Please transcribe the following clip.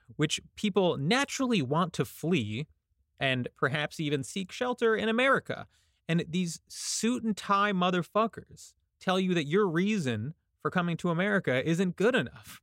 which people naturally want to flee and perhaps even seek shelter in America. And these suit and tie motherfuckers tell you that your reason for coming to America isn't good enough.